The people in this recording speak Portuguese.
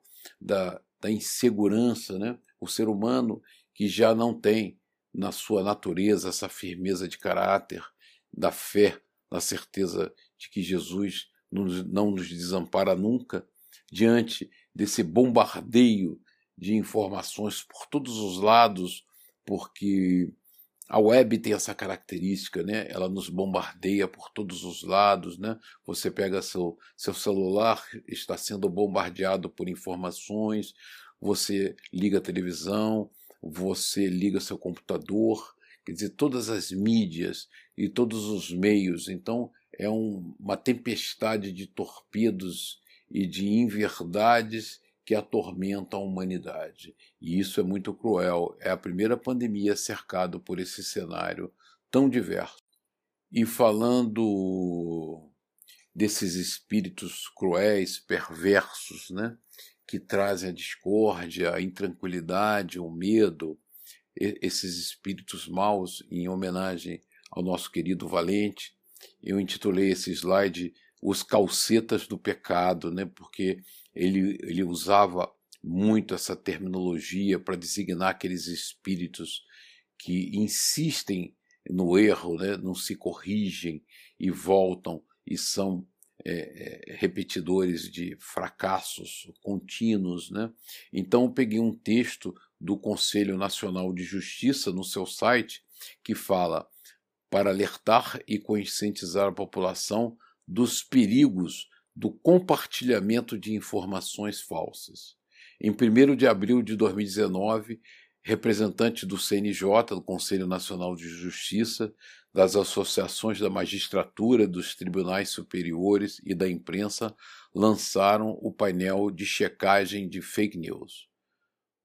da, da insegurança, né? O ser humano que já não tem na sua natureza essa firmeza de caráter, da fé, na certeza de que Jesus não nos desampara nunca, diante desse bombardeio de informações por todos os lados, porque a web tem essa característica, né ela nos bombardeia por todos os lados. Né? Você pega seu, seu celular, está sendo bombardeado por informações. Você liga a televisão, você liga seu computador, quer dizer, todas as mídias e todos os meios. Então, é um, uma tempestade de torpedos e de inverdades que atormenta a humanidade. E isso é muito cruel. É a primeira pandemia cercada por esse cenário tão diverso. E falando desses espíritos cruéis, perversos, né? Que trazem a discórdia, a intranquilidade, o medo, esses espíritos maus, em homenagem ao nosso querido Valente. Eu intitulei esse slide Os Calcetas do Pecado, né? Porque ele, ele usava muito essa terminologia para designar aqueles espíritos que insistem no erro, né? Não se corrigem e voltam e são. Repetidores de fracassos contínuos. Né? Então eu peguei um texto do Conselho Nacional de Justiça no seu site que fala para alertar e conscientizar a população dos perigos do compartilhamento de informações falsas. Em 1 de abril de 2019, Representantes do CNJ, do Conselho Nacional de Justiça, das associações da magistratura, dos tribunais superiores e da imprensa, lançaram o painel de checagem de fake news.